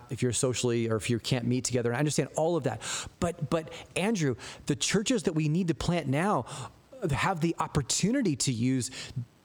if you're socially or if you can't meet together. I understand all of that. But but Andrew, the churches that we need to plant now have the opportunity to use